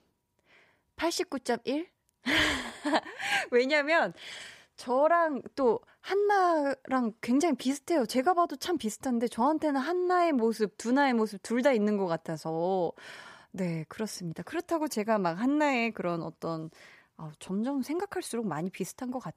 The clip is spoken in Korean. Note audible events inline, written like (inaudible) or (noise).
(laughs) 왜냐면 저랑 또 한나랑 굉장히 비슷해요. 제가 봐도 참 비슷한데 저한테는 한나의 모습, 두나의 모습 둘다 있는 것 같아서. 네, 그렇습니다. 그렇다고 제가 막 한나의 그런 어떤 점점 생각할수록 많이 비슷한 것